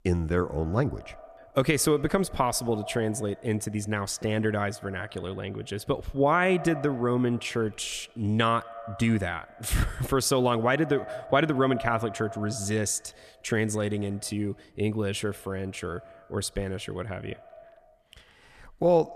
in their own language. Okay, so it becomes possible to translate into these now standardized vernacular languages. But why did the Roman Church not do that for, for so long? Why did the Why did the Roman Catholic Church resist translating into English or French or, or Spanish or what have you? Well,